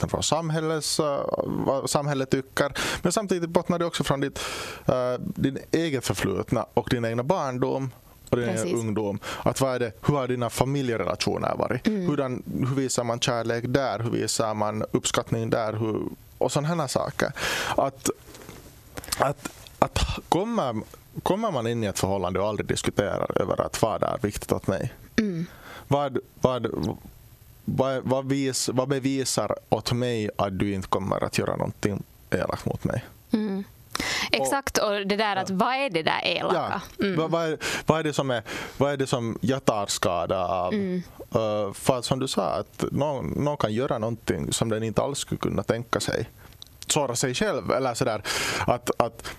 från samhället, vad samhället tycker. Men samtidigt bottnar det också från ditt uh, din eget förflutna och din egna barndom och din egen ungdom. Att vad är det, hur har dina familjerelationer varit? Mm. Hur, den, hur visar man kärlek där? Hur visar man uppskattning där? Hur, och sådana saker. Att, att, att komma, kommer man in i ett förhållande och aldrig diskuterar över att vad är viktigt åt mig? Mm. Vad, vad, vad, vad, vis, vad bevisar åt mig att du inte kommer att göra någonting elakt mot mig. Mm. Exakt, och, och det där att äh, vad är det där elaka? Mm. Vad, är, vad, är det är, vad är det som jag tar skada av? Mm. Äh, för som du sa, att någon, någon kan göra någonting som den inte alls skulle kunna tänka sig. Såra sig själv eller sådär att, att,